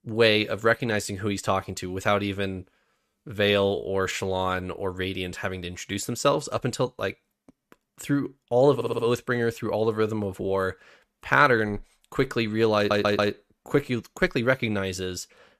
way of recognizing who he's talking to without even vale or shalon or radiant having to introduce themselves up until like through all of oathbringer through all the rhythm of war pattern quickly realize quickly quickly recognizes